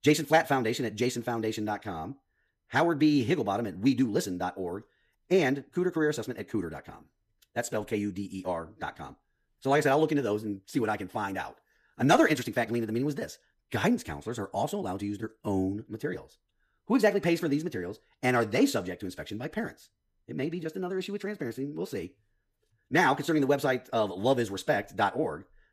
Jason Flat Foundation at JasonFoundation.com, Howard B. Higglebottom at WeDoListen.org, and CUDER Career Assessment at Kuder.com. That's spelled K-U-D-E-R dot com. So like I said, I'll look into those and see what I can find out. Another interesting fact gleaned at the meeting was this. Guidance counselors are also allowed to use their own materials. Who exactly pays for these materials and are they subject to inspection by parents? It may be just another issue with transparency. We'll see. Now, concerning the website of loveisrespect.org,